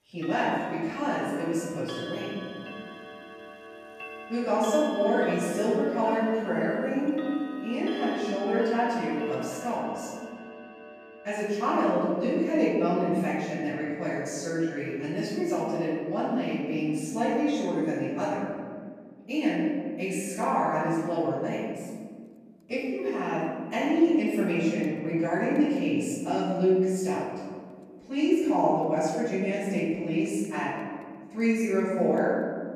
he left because it was supposed to rain luke also wore a silver-colored prayer ring and had a shoulder tattoo of skulls as a child luke had a bone infection that required surgery and this resulted in one leg being slightly shorter than the other and a scar on his lower legs. If you have any information regarding the case of Luke Stout, please call the West Virginia State Police at 304